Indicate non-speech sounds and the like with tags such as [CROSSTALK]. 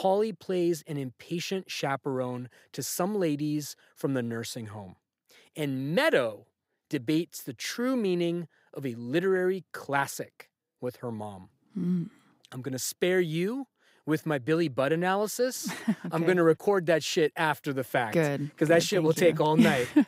plays an impatient chaperone to some ladies from the nursing home and meadow debates the true meaning of a literary classic with her mom mm. I'm going to spare you with my billy butt analysis. [LAUGHS] okay. I'm going to record that shit after the fact. Good. Because that shit will you. take all night.